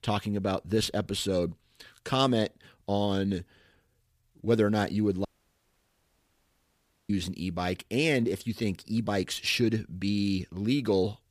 talking about this episode comment on whether or not you would like use an e-bike and if you think e-bikes should be legal